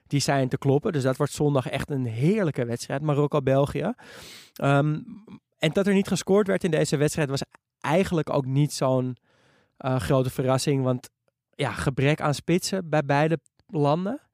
Die zijn te kloppen. Dus dat wordt zondag echt een heerlijke wedstrijd. Maar ook al België. Um, en dat er niet gescoord werd in deze wedstrijd. Was eigenlijk ook niet zo'n uh, grote verrassing. Want ja, gebrek aan spitsen bij beide landen.